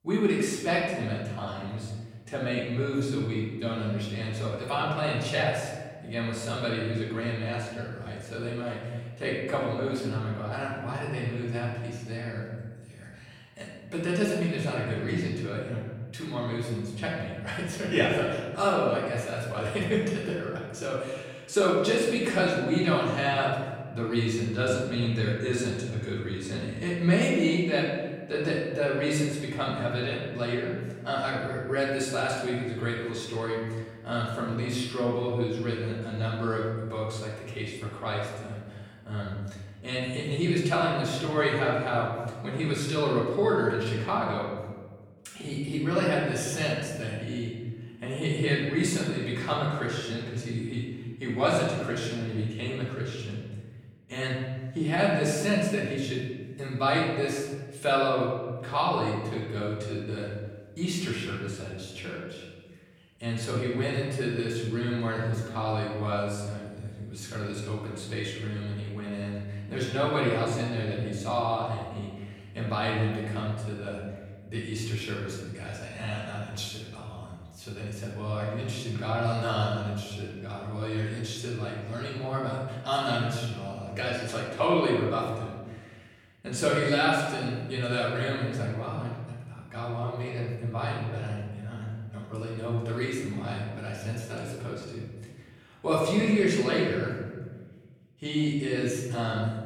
we would expect him at times to make moves that we don't understand. So if I'm playing chess again with somebody who's a grandmaster, right? So they might take a couple moves, and I'm gonna go. I don't. Why did they move that piece there? There, but that doesn't mean there's not a good reason to it. You know, two more moves and it's checkmate, right? So yeah. It's like, oh, well, I guess that's why they moved it there, right? So, so just because we don't have the reason doesn't mean there isn't a good reason. It may be that that the, the reasons become evident later uh, i re- read this last week it was a great little story uh, from lee strobel who's written a, a number of books like the case for christ um, um, and, he, and he was telling the story of how when he was still a reporter in chicago he he really had this sense that he and he, he had recently become a christian because he, he, he wasn't a christian and he became a christian and he had this sense that he should invite this fellow colleague to go to the Easter service at his church. And so he went into this room where his colleague was uh, I think it was sort of this open space room and he went in. And there's nobody else in there that he saw and he invited him to come to the the Easter service and the guys like eh, I'm not interested at all. And so then he said, "Well, are you interested in God?" Oh, no, I'm not interested in God. Well, you're interested in, like learning more about I'm not interested at all. The guys just like totally rebuffed him and so he left and you know that room and he's like well I, I thought god wanted me to invite him but i you know i don't really know what the reason why but i sense that i was supposed to well a few years later he is um,